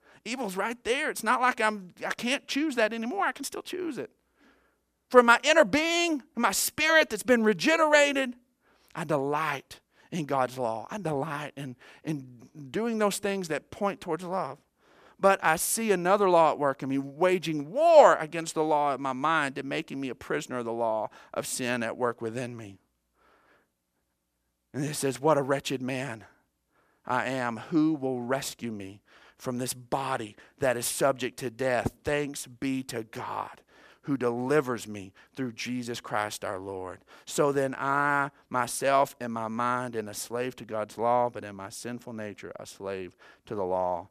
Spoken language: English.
Evil's right there. It's not like I am i can't choose that anymore. I can still choose it. For my inner being, my spirit that's been regenerated, I delight in God's law. I delight in in doing those things that point towards love. But I see another law at work in me, waging war against the law of my mind and making me a prisoner of the law of sin at work within me. And this says, What a wretched man I am. Who will rescue me? from this body that is subject to death thanks be to god who delivers me through jesus christ our lord so then i myself am my mind and a slave to god's law but in my sinful nature a slave to the law